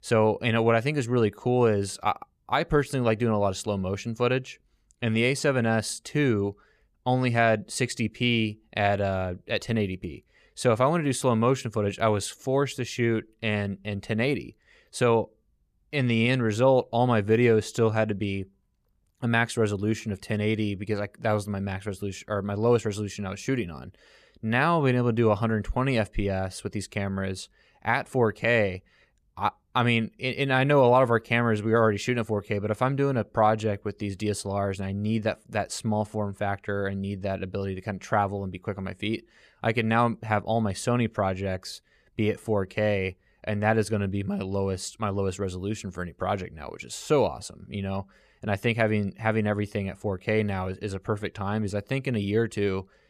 So, you know, what I think is really cool is I, I personally like doing a lot of slow motion footage, and the A7S II only had 60p at uh, at 1080p. So if I wanted to do slow motion footage, I was forced to shoot in, in 1080. So in the end result, all my videos still had to be a max resolution of 1080 because I, that was my max resolution or my lowest resolution I was shooting on. Now being able to do 120 FPS with these cameras at 4K i mean and i know a lot of our cameras we' are already shooting at 4k but if i'm doing a project with these dSLrs and i need that that small form factor and need that ability to kind of travel and be quick on my feet i can now have all my sony projects be at 4k and that is going to be my lowest my lowest resolution for any project now which is so awesome you know and i think having having everything at 4k now is, is a perfect time is i think in a year or two